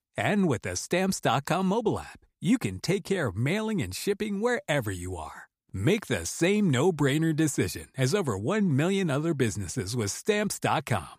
and with the Stamps.com mobile app. You can take care of mailing and shipping wherever you are. Make the same no brainer decision as over 1 million other businesses with Stamps.com.